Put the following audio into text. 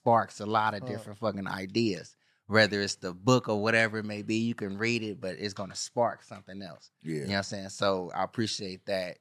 a lot of huh. different fucking ideas. Whether it's the book or whatever it may be, you can read it, but it's gonna spark something else. Yeah, You know what I'm saying? So I appreciate that.